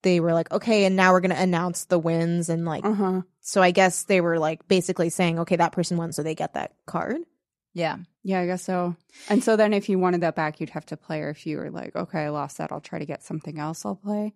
they were like okay and now we're gonna announce the wins and like uh-huh. so i guess they were like basically saying okay that person won so they get that card yeah yeah i guess so and so then if you wanted that back you'd have to play or if you were like okay i lost that i'll try to get something else i'll play